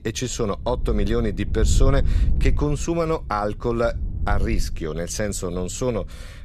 e ci sono 8 milioni di persone che consumano alcol. A rischio nel senso non sono